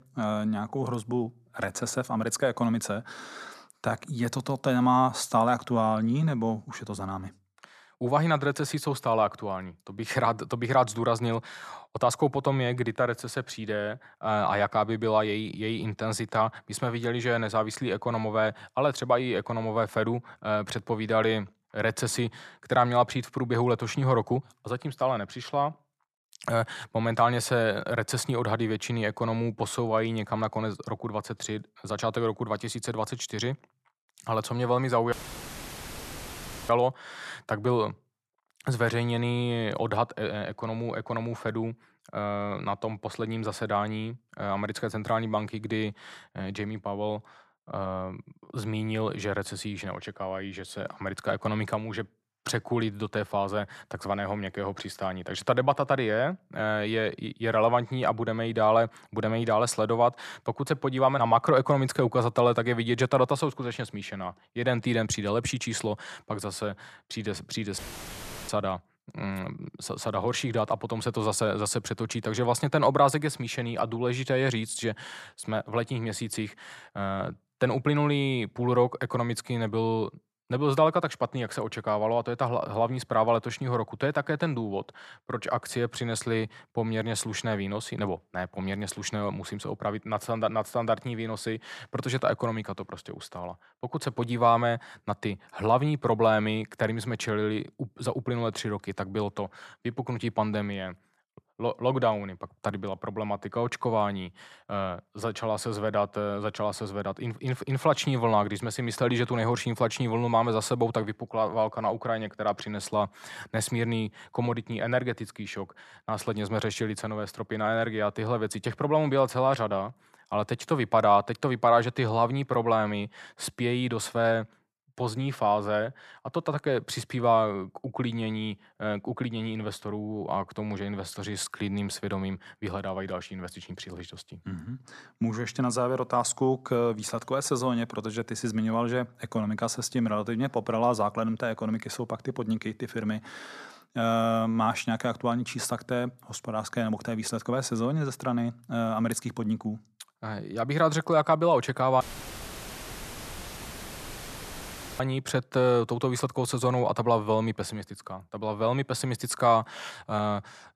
nějakou hrozbu recese v americké ekonomice. Tak je toto téma stále aktuální, nebo už je to za námi? Úvahy nad recesí jsou stále aktuální. To bych, rád, to bych rád zdůraznil. Otázkou potom je, kdy ta recese přijde a jaká by byla jej, její intenzita. My jsme viděli, že nezávislí ekonomové, ale třeba i ekonomové Fedu předpovídali recesi, která měla přijít v průběhu letošního roku a zatím stále nepřišla. Momentálně se recesní odhady většiny ekonomů posouvají někam na konec roku 2023, začátek roku 2024. Ale co mě velmi zaujalo, tak byl zveřejněný odhad ekonomů, ekonomů Fedu na tom posledním zasedání americké centrální banky, kdy Jamie Powell zmínil, že recesí již neočekávají, že se americká ekonomika může překulit do té fáze takzvaného měkkého přistání. Takže ta debata tady je, je, je relevantní a budeme ji, dále, budeme ji dále sledovat. Pokud se podíváme na makroekonomické ukazatele, tak je vidět, že ta data jsou skutečně smíšená. Jeden týden přijde lepší číslo, pak zase přijde, přijde sada, sada horších dat a potom se to zase, zase přetočí. Takže vlastně ten obrázek je smíšený a důležité je říct, že jsme v letních měsících, ten uplynulý půl rok ekonomicky nebyl Nebyl zdaleka tak špatný, jak se očekávalo, a to je ta hlavní zpráva letošního roku. To je také ten důvod, proč akcie přinesly poměrně slušné výnosy, nebo ne, poměrně slušné, musím se opravit, nadstandard, nadstandardní výnosy, protože ta ekonomika to prostě ustála. Pokud se podíváme na ty hlavní problémy, kterými jsme čelili za uplynulé tři roky, tak bylo to vypuknutí pandemie. Lockdowny, pak tady byla problematika očkování, začala se zvedat. začala se zvedat. Inflační vlna, když jsme si mysleli, že tu nejhorší inflační vlnu máme za sebou, tak vypukla válka na Ukrajině, která přinesla nesmírný komoditní energetický šok. Následně jsme řešili cenové stropy na energie a tyhle věci. Těch problémů byla celá řada, ale teď to vypadá. Teď to vypadá, že ty hlavní problémy spějí do své pozní fáze. A to také přispívá k uklidnění k investorů a k tomu, že investoři s klidným svědomím vyhledávají další investiční příležitosti. Můžu ještě na závěr otázku k výsledkové sezóně, protože ty jsi zmiňoval, že ekonomika se s tím relativně poprala. Základem té ekonomiky jsou pak ty podniky, ty firmy. Máš nějaké aktuální čísla k té hospodářské nebo k té výsledkové sezóně ze strany amerických podniků? Já bych rád řekl, jaká byla očekávání před touto výsledkovou sezónou a ta byla velmi pesimistická. Ta byla velmi pesimistická